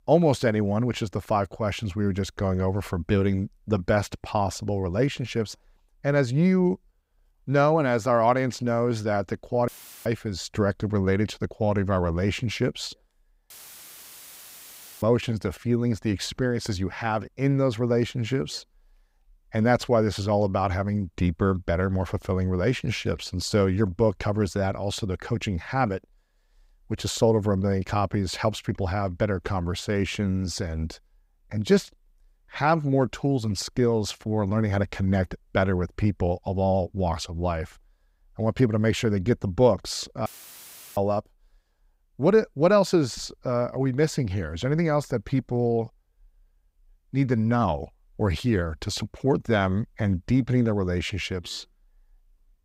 almost anyone, which is the five questions we were just going over for building the best possible relationships. And as you know, and as our audience knows, that the quality life is directly related to the quality of our relationships, emotions, the feelings, the experiences you have in those relationships and that's why this is all about having deeper better more fulfilling relationships and so your book covers that also the coaching habit which is sold over a million copies helps people have better conversations and and just have more tools and skills for learning how to connect better with people of all walks of life i want people to make sure they get the books all up what what else is uh, are we missing here is there anything else that people need to know we're here to support them and deepening their relationships,